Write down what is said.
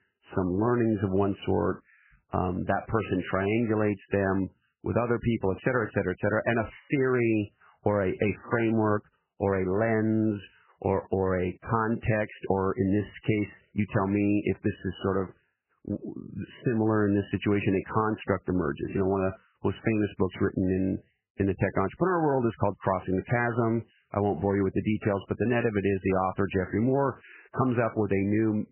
some learnings of one sort um, that person triangulates them with other people, et cetera, et cetera, et cetera. And a theory, or a, a framework, or a lens, or or a context, or in this case, you tell me if this is sort of similar in this situation. A construct emerges. You know, one of the most famous books written in, in the tech entrepreneur world is called Crossing the Chasm. I won't bore you with the details, but the net of it is the author Jeffrey Moore comes up with a new